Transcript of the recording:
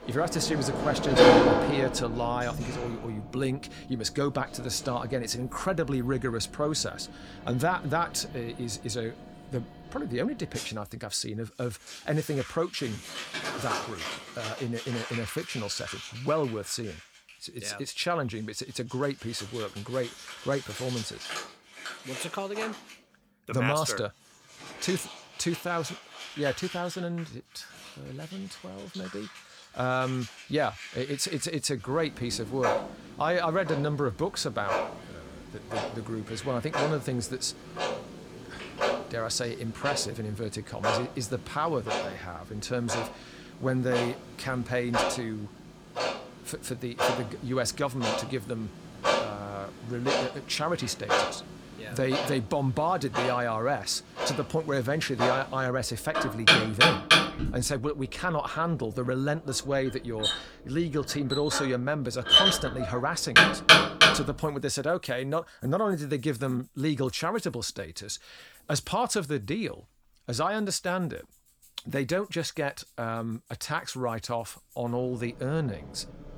if you're asked a series of questions and you appear to lie, I think it's or you, or you blink, you must go back to the start again. It's an incredibly rigorous process, and that that is is a the, probably the only depiction I think I've seen of, of anything approaching that group uh, in a, in a in a fictional setting. Well worth seeing. It's, it's, yeah. it's challenging, but it's it's a great piece of work and great great performances. What's it called again? The, the Master. Master. Two two thousand. Yeah, two thousand and. It, 11 12 maybe um yeah it's it's it's a great piece of work i i read a number of books about uh, the, the the group as well i think one of the things that's dare i say impressive in inverted commas is, is the power that they have in terms of when they campaigned to for, for the for the us government to give them uh reli- charity status yeah they they bombarded the irs to the point where eventually the irs effectively gave in and said, Well, we cannot handle the relentless way that your legal team, but also your members are constantly harassing us to the point where they said, Okay, not, and not only did they give them legal charitable status, as part of the deal, as I understand it, they don't just get um, a tax write off on all the earnings